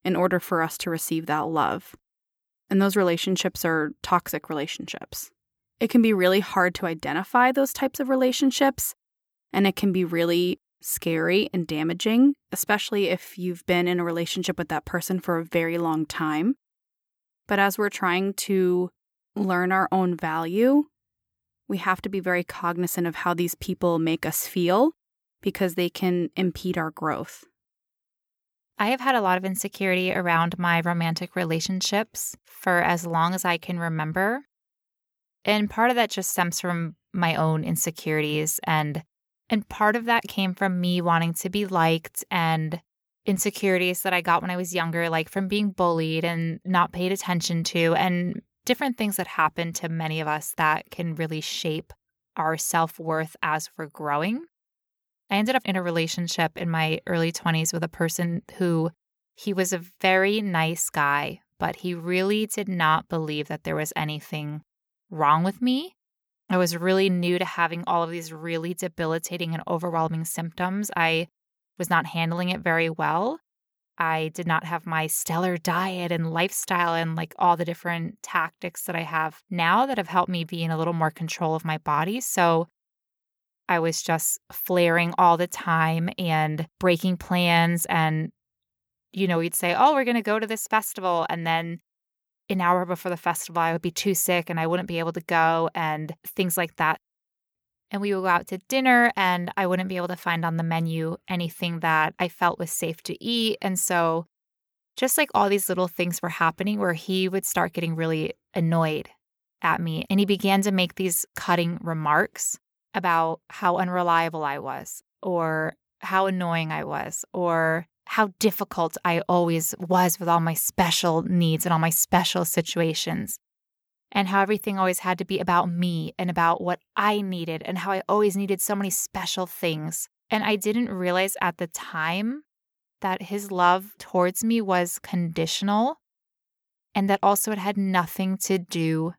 in order for us to receive that love. And those relationships are toxic relationships. It can be really hard to identify those types of relationships. And it can be really scary and damaging, especially if you've been in a relationship with that person for a very long time. But as we're trying to, learn our own value we have to be very cognizant of how these people make us feel because they can impede our growth i have had a lot of insecurity around my romantic relationships for as long as i can remember and part of that just stems from my own insecurities and and part of that came from me wanting to be liked and insecurities that i got when i was younger like from being bullied and not paid attention to and Different things that happen to many of us that can really shape our self worth as we're growing. I ended up in a relationship in my early 20s with a person who he was a very nice guy, but he really did not believe that there was anything wrong with me. I was really new to having all of these really debilitating and overwhelming symptoms, I was not handling it very well. I did not have my stellar diet and lifestyle, and like all the different tactics that I have now that have helped me be in a little more control of my body. So I was just flaring all the time and breaking plans. And, you know, we'd say, Oh, we're going to go to this festival. And then an hour before the festival, I would be too sick and I wouldn't be able to go. And things like that. And we would go out to dinner, and I wouldn't be able to find on the menu anything that I felt was safe to eat. And so, just like all these little things were happening, where he would start getting really annoyed at me and he began to make these cutting remarks about how unreliable I was, or how annoying I was, or how difficult I always was with all my special needs and all my special situations. And how everything always had to be about me and about what I needed, and how I always needed so many special things. And I didn't realize at the time that his love towards me was conditional and that also it had nothing to do